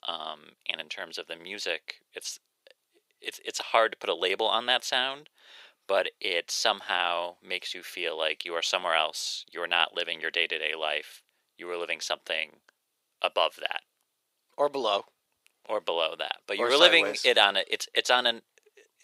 Um, and in terms of the music, it's it's it's hard to put a label on that sound, but it somehow makes you feel like you are somewhere else. You're not living your day to day life, you are living something above that. Or below. Or below that. But you're living it on a it's it's on an